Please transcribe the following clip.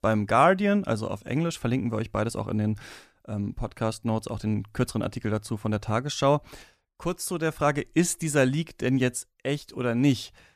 beim Guardian. Also auf Englisch verlinken wir euch beides auch in den... Podcast-Notes, auch den kürzeren Artikel dazu von der Tagesschau. Kurz zu der Frage, ist dieser Leak denn jetzt echt oder nicht?